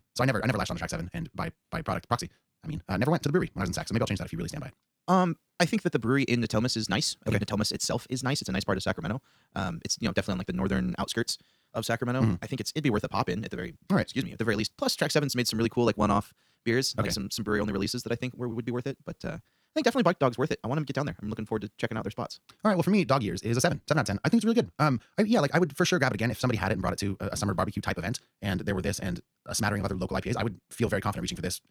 So I never I never latched on to track seven and by by product proxy, I mean, uh, never went to the brewery when I was in Sac. So maybe I'll change that if you really stand by it. Um I think that the brewery in Natomas is nice. I okay. think Natomas itself is nice. It's a nice part of Sacramento. Um, it's, you know, definitely on like the northern outskirts of Sacramento. Mm-hmm. I think it's it'd be worth a pop in at the very All right. Excuse me. At the very least, plus Track Seven's made some really cool like one-off beers, okay. like some some brewery only releases that I think were, would be worth it, but uh, I think definitely Bike Dogs worth it. I want them to get down there. I'm looking forward to checking out their spots all right well for me dog years is a seven seven out of ten i think it's really good um i yeah like i would for sure grab it again if somebody had it and brought it to a, a summer barbecue type event and there were this and a smattering of other local ipas i would feel very confident reaching for this